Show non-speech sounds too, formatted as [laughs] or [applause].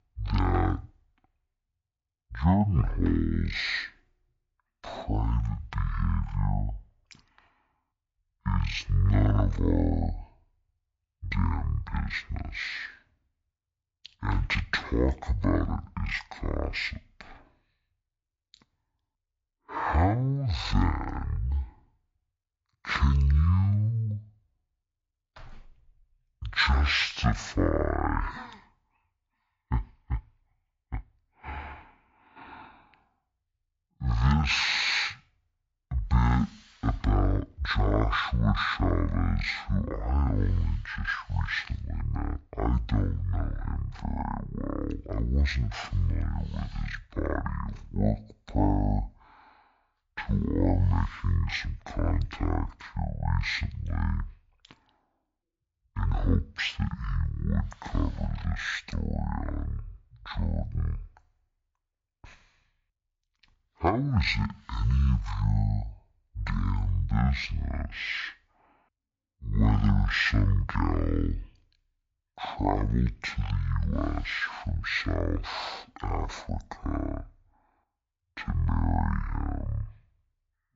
that Jordan Hall's private behavior is none of our damn business, and to talk about it is gossip. How then can you justify [laughs] this? bit about joshua chavez who i only just recently met i don't know him very well i wasn't familiar with his body of work prior to our making some contact here recently in hopes that he would cover this story on jordan how is it any of your damn business whether some gal traveled to the u.s from south africa to marry him